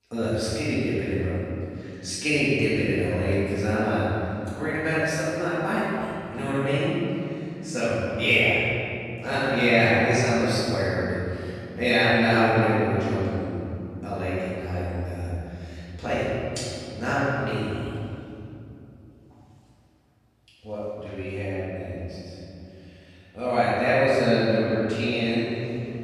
a skinny dipping in a skinny dipping in a lake because I'm uh worried about something might biting me. You know what I mean? So yeah, uh, yeah. I guess I'm a square, but yeah, I i would never go jumping a lake at night and uh play. Not me. What do we have next? Alright, that was uh number ten.